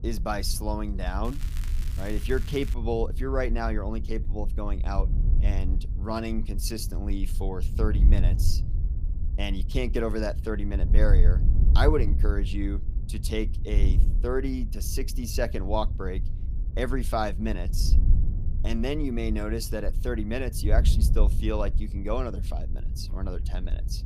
is by slowing down right if you're capable if you're right now you're only capable of going out and running consistently for 30 minutes and you can't get over that 30 minute barrier i would encourage you to take a thirty to sixty second walk break every five minutes, and then you may notice that at thirty minutes you actually still feel like you can go another five minutes or another ten minutes.